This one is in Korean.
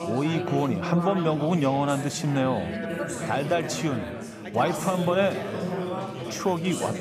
오이구오니한번 명곡은 영원한 듯 싶네요 달달치오이 와이프 한 번에 추억이